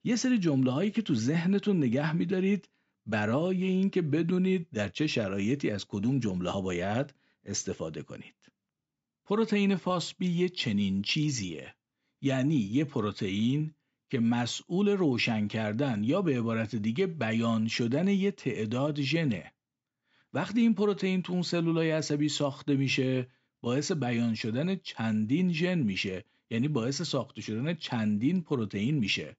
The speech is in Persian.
یه سری جمله که تو ذهنتون نگه میدارید برای اینکه بدونید در چه شرایطی از کدوم جمله ها باید استفاده کنید پروتئین فاسبی یه چنین چیزیه یعنی یه پروتئین که مسئول روشن کردن یا به عبارت دیگه بیان شدن یه تعداد ژنه وقتی این پروتئین تو اون سلولای عصبی ساخته میشه باعث بیان شدن چندین ژن میشه یعنی باعث ساخته شدن چندین پروتئین میشه